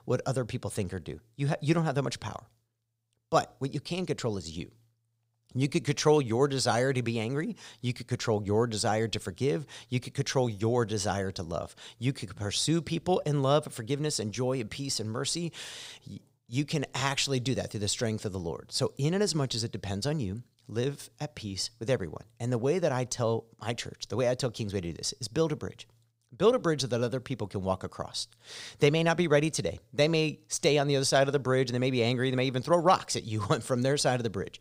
what other people think or do. You ha- you don't have that much power. But what you can control is you. You could control your desire to be angry. You could control your desire to forgive. You could control your desire to love. You could pursue people in love, forgiveness, and joy, and peace, and mercy. You can actually do that through the strength of the Lord. So, in and as much as it depends on you, live at peace with everyone. And the way that I tell my church, the way I tell Kingsway to do this is build a bridge, build a bridge so that other people can walk across. They may not be ready today. They may stay on the other side of the bridge and they may be angry. They may even throw rocks at you from their side of the bridge,